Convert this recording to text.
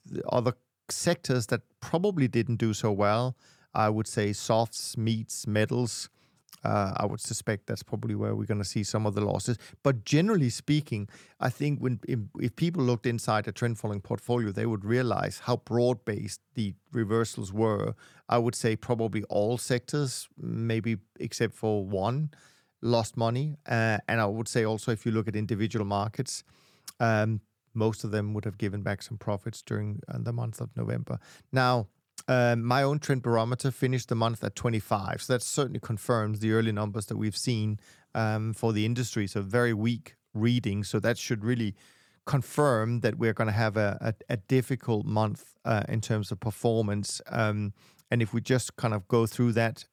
other sectors that probably didn't do so well I would say softs meats metals. Uh, I would suspect that's probably where we're going to see some of the losses. But generally speaking, I think when if people looked inside a trend-following portfolio, they would realize how broad-based the reversals were. I would say probably all sectors, maybe except for one, lost money. Uh, and I would say also if you look at individual markets, um, most of them would have given back some profits during the month of November. Now. Uh, my own trend barometer finished the month at 25. So that certainly confirms the early numbers that we've seen um, for the industry. So very weak reading. So that should really confirm that we're going to have a, a, a difficult month uh, in terms of performance. Um, and if we just kind of go through that